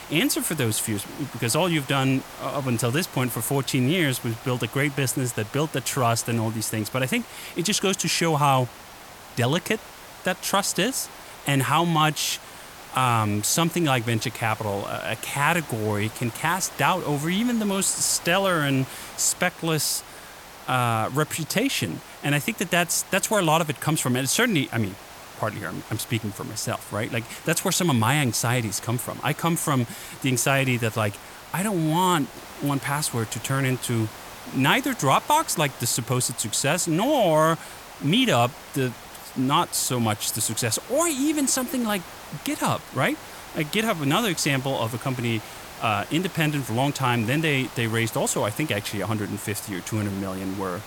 answer for those fears because all you've done up until this point for 14 years was built a great business that built the trust and all these things. But I think it just goes to show how delicate that trust is and how much um, something like venture capital, a category, can cast doubt over even the most stellar and speckless. Uh, reputation, and I think that that's that's where a lot of it comes from. And it's certainly, I mean, partly here I'm, I'm speaking for myself, right? Like that's where some of my anxieties come from. I come from the anxiety that like I don't want one password to turn into neither Dropbox, like the supposed success, nor Meetup, the not so much the success, or even something like. GitHub, right? Uh, GitHub, another example of a company uh, independent for a long time. Then they they raised also, I think, actually one hundred and fifty or two hundred million. Where